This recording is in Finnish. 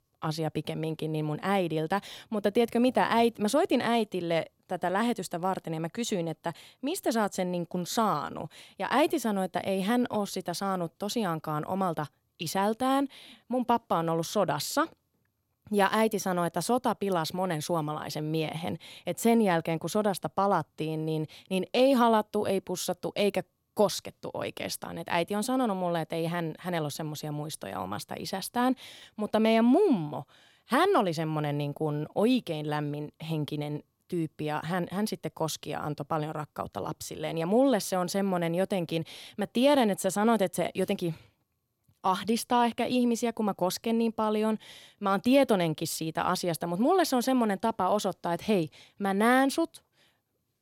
asia pikemminkin, niin mun äidiltä. Mutta tiedätkö mitä, äit, mä soitin äitille tätä lähetystä varten ja mä kysyin, että mistä sä oot sen niin kun saanut? Ja äiti sanoi, että ei hän ole sitä saanut tosiaankaan omalta isältään. Mun pappa on ollut sodassa ja äiti sanoi, että sota pilasi monen suomalaisen miehen. Et sen jälkeen, kun sodasta palattiin, niin, niin ei halattu, ei pussattu, eikä koskettu oikeastaan. Et äiti on sanonut mulle, että ei hän, hänellä ole semmoisia muistoja omasta isästään. Mutta meidän mummo hän oli semmoinen niin oikein lämmin henkinen tyyppi ja hän, hän sitten koski ja antoi paljon rakkautta lapsilleen. Ja mulle se on semmoinen jotenkin, mä tiedän, että sä sanoit, että se jotenkin ahdistaa ehkä ihmisiä, kun mä kosken niin paljon. Mä oon tietoinenkin siitä asiasta, mutta mulle se on semmoinen tapa osoittaa, että hei, mä näen sut,